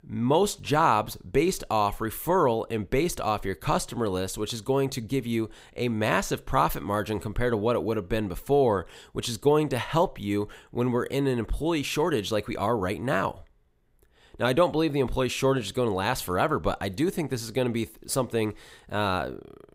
most jobs based off referral and based off your customer list, which is going to give you a massive profit margin compared to what it would have been before, which is going to help you when we're in an employee shortage like we are right now. Now, I don't believe the employee shortage is going to last forever, but I do think this is going to be something, uh,